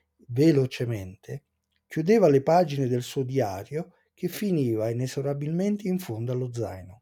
velocemente chiudeva le pagine del suo diario che finiva inesorabilmente in fondo allo zaino.